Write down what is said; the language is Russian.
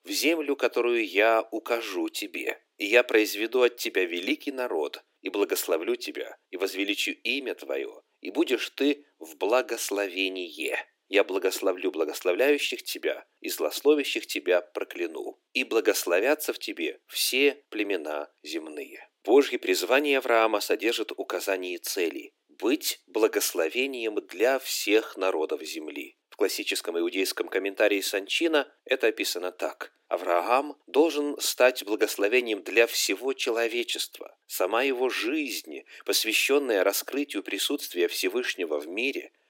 в землю, которую я укажу тебе, и я произведу от тебя великий народ, и благословлю тебя, и возвеличу имя твое, и будешь ты в благословении. Я благословлю благословляющих тебя и злословящих тебя прокляну, и благословятся в тебе все племена земные». Божье призвание Авраама содержит указание цели – быть благословением для всех народов земли. В классическом иудейском комментарии Санчина это описано так. Авраам должен стать благословением для всего человечества. Сама его жизнь, посвященная раскрытию присутствия Всевышнего в мире,